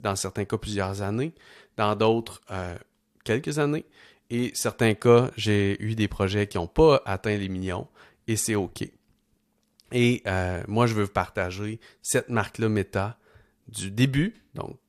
dans certains cas, plusieurs années, dans d'autres, euh, quelques années. Et certains cas, j'ai eu des projets qui n'ont pas atteint les millions. Et c'est OK. Et euh, moi, je veux partager cette marque-là méta du début. Donc,